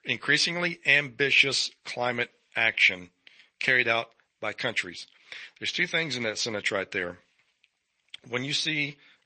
increasingly ambitious climate action carried out by countries there's two things in that sentence right there when you see